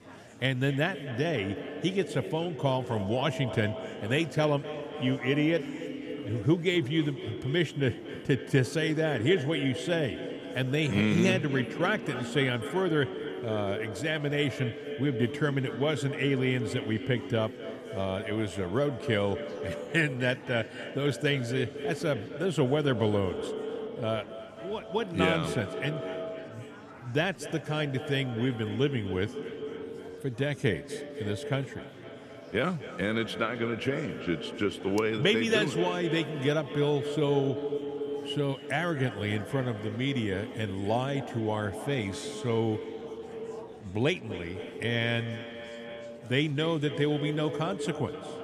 and then that day, he gets a phone call from washington, and they tell him, you idiot, who gave you the permission to, to, to say that? Here's what you say, and they mm-hmm. had to retract it and say, on further uh, examination, we've determined it wasn't aliens that we picked up; uh, it was a roadkill, and that uh, those things that's a those are weather balloons. Uh, what, what nonsense! Yeah. And that's the kind of thing we've been living with for decades in this country. Yeah, and it's not going to change. It's just the way that maybe that's doing. why they can get up, Bill, so so arrogantly in front of the media and lie to our face so blatantly, and they know that there will be no consequence.